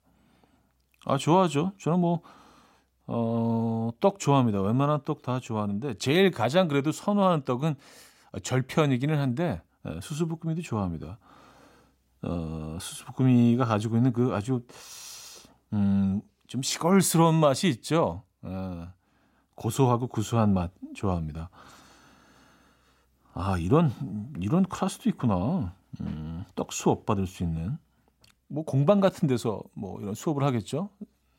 아 좋아죠. 하 저는 뭐 어, 떡 좋아합니다. 웬만한 떡다 좋아하는데 제일 가장 그래도 선호하는 떡은 절편이기는 한데 수수볶음이도 좋아합니다. 어, 수수볶음이가 가지고 있는 그 아주 음, 좀 시골스러운 맛이 있죠. 어, 고소하고 구수한 맛 좋아합니다. 아 이런 이런 클래스도 있구나. 음, 떡 수업 받을 수 있는. 뭐, 공방 같은 데서 뭐, 이런 수업을 하겠죠?